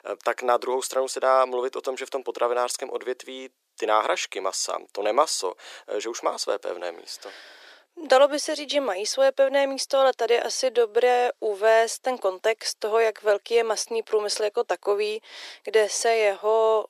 Tak na druhou stranu se dá mluvit o tom, že v tom potravinářském odvětví ty náhražky masa, to nemaso, že už má své pevné místo. Dalo by se říct, že mají svoje pevné místo, ale tady je asi dobré uvést ten kontext toho, jak velký je masní průmysl, jako takový, kde se jeho